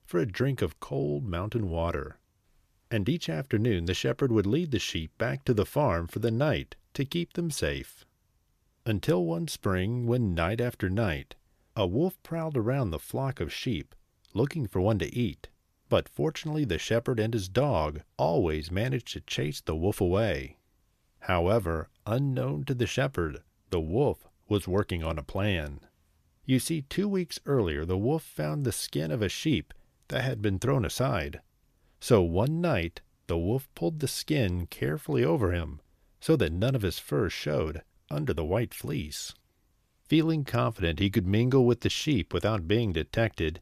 for a drink of cold mountain water. And each afternoon the shepherd would lead the sheep back to the farm for the night to keep them safe. Until one spring, when night after night a wolf prowled around the flock of sheep looking for one to eat, but fortunately the shepherd and his dog always managed to chase the wolf away. However, unknown to the shepherd, the wolf was working on a plan. You see, two weeks earlier the wolf found the skin of a sheep that had been thrown aside. So one night the wolf pulled the skin carefully over him so that none of his fur showed under the white fleece. Feeling confident he could mingle with the sheep without being detected,